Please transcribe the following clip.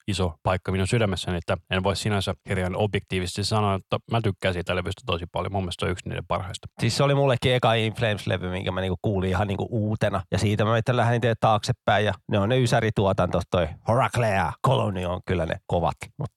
iso paikka minun sydämessäni, että en voi sinänsä kirjaan objektiivisesti sanoa, että mä tykkään siitä levystä tosi paljon. Mun mielestä se on yksi niiden parhaista. Siis se oli mullekin eka Inflames-levy, minkä mä niinku kuulin ihan niinku uutena. Ja siitä mä mietin lähdin teille taaksepäin ja ne on ne ysärituotanto, toi Horaclea, koloni on kyllä ne kovat.